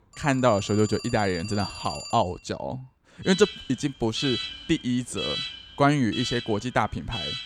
看到的时候就觉得意大利人真的好傲娇，因为这已经不是第一则关于一些国际大品牌